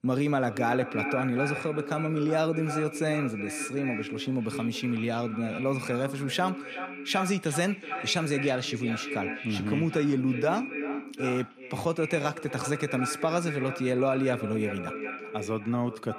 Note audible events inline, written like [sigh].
מראים על הגעה לפלטו, אני לא זוכר בכמה מיליארדים זה יוצא, אם זה ב-20 או ב-30 או ב-50 מיליארד, אני לא זוכר איפשהו שם, שם זה יתאזן, ושם זה יגיע לשיווי משקל, [אח] שכמות הילודה, פחות או יותר רק תתחזק את המספר הזה ולא תהיה לא עלייה ולא ירידה. אז עוד נוט